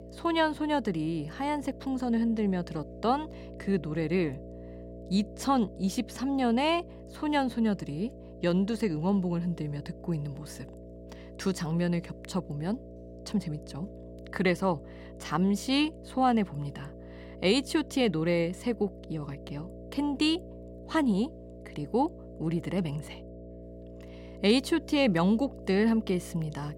소년 소녀들이 하얀색 풍선을 흔들며 들었던 그 노래를 2023년에 소년 소녀들이 연두색 응원봉을 흔들며 듣고 있는 모습. 두 장면을 겹쳐 보면 참 재밌죠? 그래서 잠시 소환해 봅니다. H.O.T.의 노래 세곡 이어갈게요. 캔디, 환희, 그리고 우리들의 맹세. H.O.T.의 명곡들 함께 했습니다.